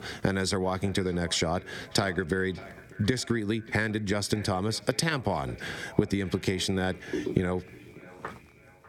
And as they're walking to their next shot, Tiger very discreetly handed Justin Thomas a tampon with the implication that, you know,